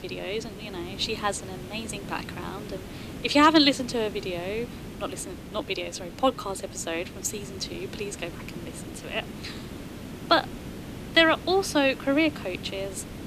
and you know, she has an amazing background. And if you haven't listened to her video, not listen not video, sorry, podcast episode from season two, please go back and listen to it. But there are also career coaches